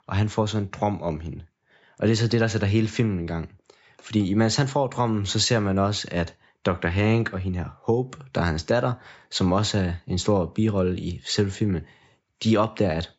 Og han får så en drøm om hende. Og det er så det, der sætter hele filmen i gang. Fordi imens han får drømmen, så ser man også, at Dr. Hank og hende her Hope, der er hans datter, som også er en stor birolle i selve filmen, de opdager, at